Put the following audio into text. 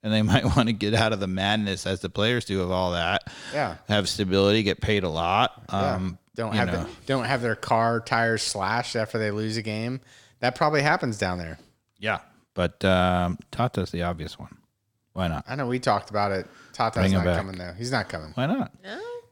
And they might want to get out of the madness as the players do of all that. Yeah. Have stability, get paid a lot. Um, yeah. Don't have the, don't have their car tires slashed after they lose a game. That probably happens down there. Yeah. But um, Tata's the obvious one. Why not? I know we talked about it. Tata's not back. coming, though. He's not coming. Why not?